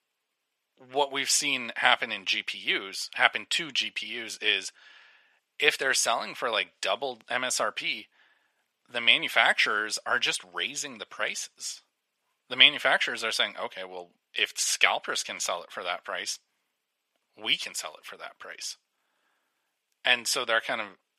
what we've seen happen in GPUs happen to GPUs is, if they're selling for like double MSRP, the manufacturers are just raising the prices. The manufacturers are saying, "Okay, well, if scalpers can sell it for that price." we can sell it for that price and so they're kind of